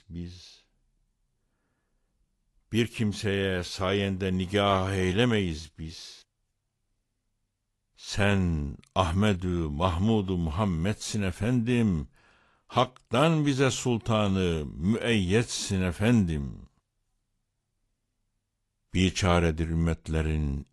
biz. Bir kimseye sayende nigah eylemeyiz biz. Sen Ahmet'ü Mahmud'u Muhammed'sin efendim. Hak'tan bize sultanı müeyyetsin efendim. Bir çaredir ümmetlerin